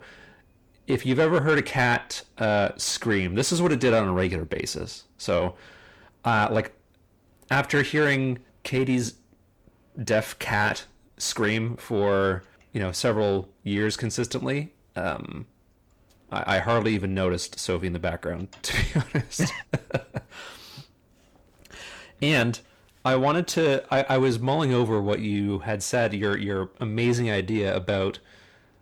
if you've ever heard a cat uh, scream, this is what it did on a regular basis. So, uh, like after hearing Katie's deaf cat scream for you know several. Years consistently. Um I, I hardly even noticed Sophie in the background, to be honest. and I wanted to I, I was mulling over what you had said, your your amazing idea about